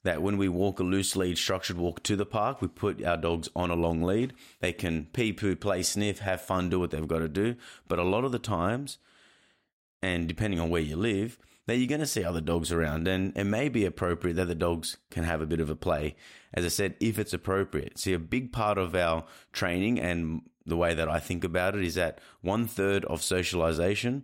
That when we walk a loose lead structured walk to the park, we put our dogs on a long lead. They can pee, poo, play, sniff, have fun, do what they've got to do. But a lot of the times and depending on where you live, that you're going to see other dogs around and it may be appropriate that the dogs can have a bit of a play. as i said, if it's appropriate, see a big part of our training and the way that i think about it is that one third of socialisation